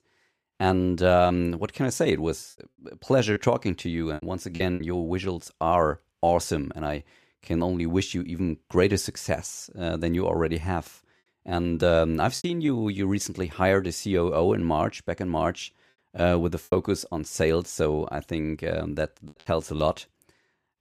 and um, what can I say? It was a pleasure talking to you, and once again, your visuals are awesome, and I can only wish you even greater success uh, than you already have. And um, I've seen you—you you recently hired a COO in March, back in March. Uh, with a focus on sales so i think um, that that tells a lot